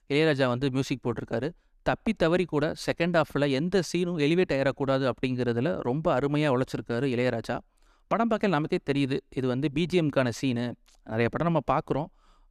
இளையராஜா வந்து மியூசிக் போட்டிருக்காரு தப்பி தவறி கூட செகண்ட் ஆஃபில் எந்த சீனும் எலிவேட் ஆயிடக்கூடாது அப்படிங்கிறதுல ரொம்ப அருமையாக உழைச்சிருக்காரு இளையராஜா படம் பார்க்க நமக்கே தெரியுது இது வந்து பிஜிஎம்கான சீனு நிறைய படம் நம்ம பார்க்குறோம் நம்ம